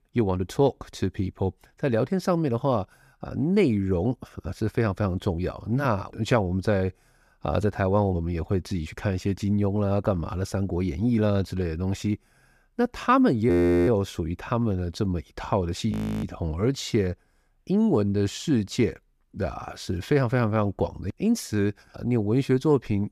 ？You want to talk to people，在聊天上面的话，啊、呃，内容啊是非常非常重要。那像我们在啊，在台湾我们也会自己去看一些金庸啦、干嘛的《三国演义》啦之类的东西，那他们也有属于他们的这么一套的系统，而且英文的世界啊是非常非常非常广的，因此、啊、你文学作品